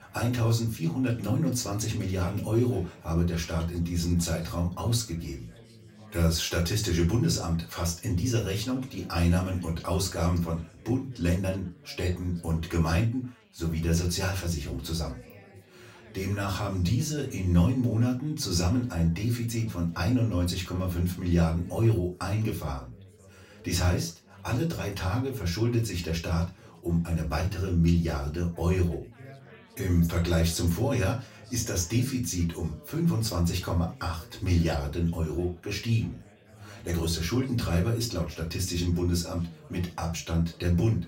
1.429 Milliarden Euro habe der Staat in diesem Zeitraum ausgegeben. Das Statistische Bundesamt fasst in dieser Rechnung die Einnahmen und Ausgaben von Bund, Ländern, Städten und Gemeinden sowie der Sozialversicherung zusammen. Demnach haben diese in neun Monaten zusammen ein Defizit von 91,5 Milliarden Euro eingefahren. Dies heißt, alle drei Tage verschuldet sich der Staat um eine weitere Milliarde Euro. Im Vergleich zum Vorjahr ist das Defizit um 25,8 Milliarden Euro gestiegen. Der größte Schuldentreiber ist laut Statistischem Bundesamt mit Abstand der Bund.